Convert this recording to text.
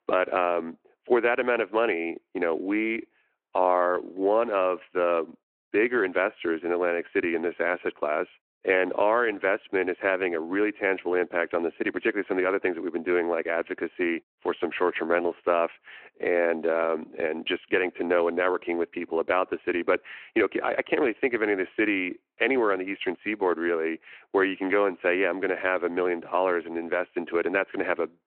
but um for that amount of money, you know we are one of the bigger investors in Atlantic City in this asset class. And our investment is having a really tangible impact on the city, particularly some of the other things that we've been doing, like advocacy for some short-term rental stuff, and um, and just getting to know and networking with people about the city. But you know, I, I can't really think of any other city anywhere on the eastern seaboard, really, where you can go and say, "Yeah, I'm going to have a million dollars and invest into it, and that's going to have a